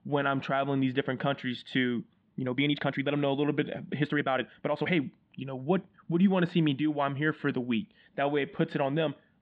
when i'm traveling these different countries to you know be in each country let them know a little bit of history about it but also hey you know what what do you want to see me do while I'm here for the week? That way, it puts it on them.